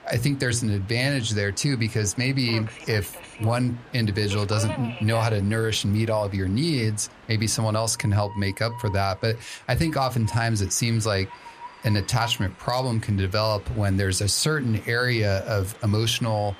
I think there's an advantage there too, because maybe if one individual doesn't know how to nourish and meet all of your needs, maybe someone else can help make up for that. But I think oftentimes it seems like an attachment problem can develop when there's a certain area of emotional